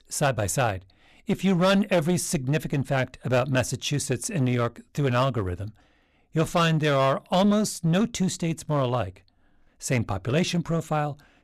side by side. If you run every significant fact about Massachusetts and New York through an algorithm, you'll find there are almost no two states more alike. Same population profile,